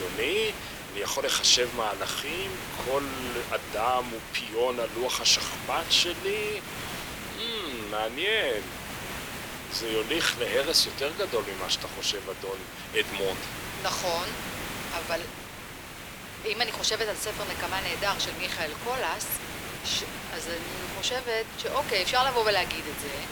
אני יכול לחשב מהלכים, כל אדם הוא פיון על לוח השחמט שלי. נכון. מ- מעניין. זה יוליך להרס יותר גדול ממה שאתה חושב, אדון אדמונד. נכון. אבל אם אני חושבת על ספר נקמה נהדר של מיכאל קולס, ש... אז mm-hmm. אני חושבת שאוקיי, אפשר לבוא ולהגיד את זה,